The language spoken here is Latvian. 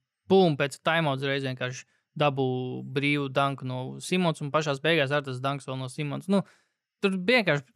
bum, pēc tam viņa uzreiz dabūja brīvā dāna no Simons. Tur vienkārši